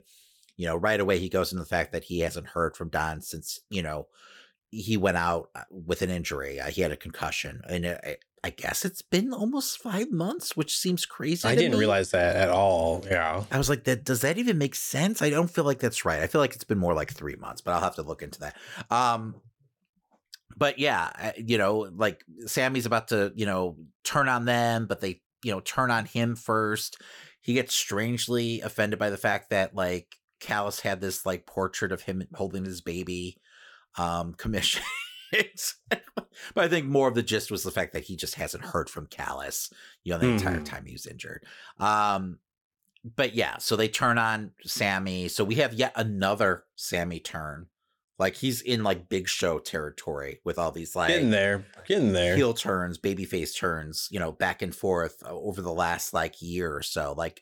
You know right away he goes into the fact that he hasn't heard from Don since you know he went out with an injury. Uh, he had a concussion and. It, it, I guess it's been almost five months, which seems crazy. I didn't, I didn't really... realize that at all. Yeah. I was like, does that even make sense? I don't feel like that's right. I feel like it's been more like three months, but I'll have to look into that. Um, but yeah, you know, like Sammy's about to, you know, turn on them, but they, you know, turn on him first. He gets strangely offended by the fact that, like, Callus had this, like, portrait of him holding his baby um, commission. but i think more of the gist was the fact that he just hasn't heard from Callis you know the mm-hmm. entire time he was injured um, but yeah so they turn on sammy so we have yet another sammy turn like he's in like big show territory with all these like in there. there heel turns baby face turns you know back and forth over the last like year or so like